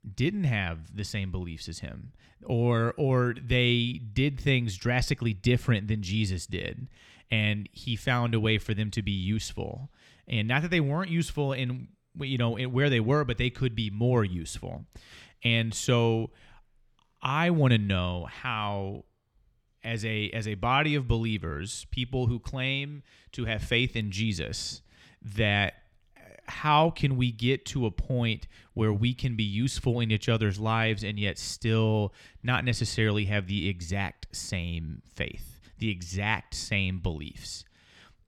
didn't have the same beliefs as him or or they did things drastically different than Jesus did and he found a way for them to be useful and not that they weren't useful in you know in where they were but they could be more useful and so i want to know how as a as a body of believers, people who claim to have faith in Jesus that how can we get to a point where we can be useful in each other's lives and yet still not necessarily have the exact same faith the exact same beliefs